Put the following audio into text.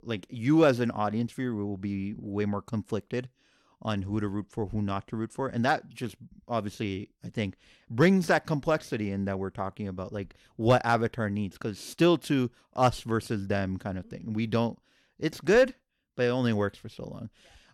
like you as an audience viewer will be way more conflicted on who to root for who not to root for and that just obviously i think brings that complexity in that we're talking about like what avatar needs because still to us versus them kind of thing we don't it's good but it only works for so long